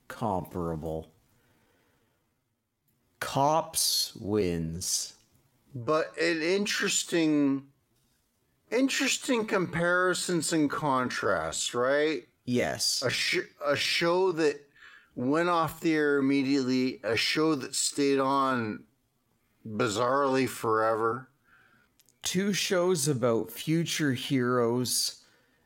comparable cops wins but an interesting interesting comparisons and contrasts right yes a, sh- a show that went off the air immediately a show that stayed on bizarrely forever two shows about future heroes